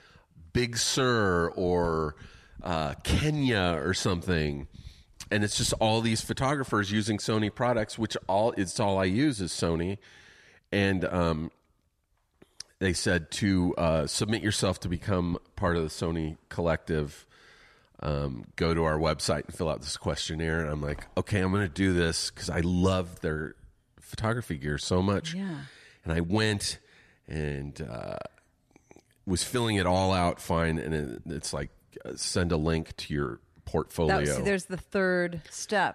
Big Sur or uh, Kenya or something and it's just all these photographers using Sony products which all it's all i use is Sony and um they said to uh submit yourself to become part of the Sony collective um go to our website and fill out this questionnaire and i'm like okay i'm going to do this cuz i love their photography gear so much yeah and i went and uh was filling it all out fine and it, it's like uh, send a link to your Portfolio. Oh, so there's the third step.